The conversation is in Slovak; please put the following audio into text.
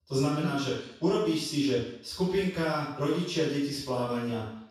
To znamená, uh-huh. že urobíš si, že skupinka, rodičia, deti splávania,